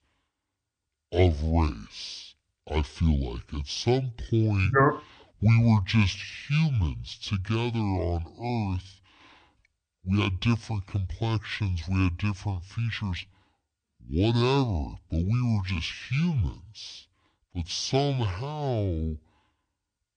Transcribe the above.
of race, I feel like. At some point, yep. we were just humans together on Earth. We had different complexions, we had different features whatever but we were just humans but somehow